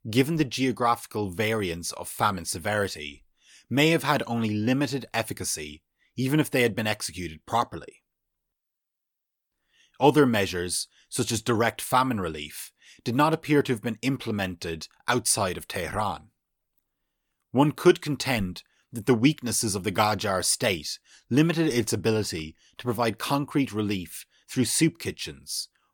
given the geographical variance of famine severity, may have had only limited efficacy even if they had been executed properly. Other measures, such as direct famine relief, did not appear to have been implemented outside of Tehran. One could contend that the weaknesses of the Gajar state limited its ability to provide concrete relief through soup kitchens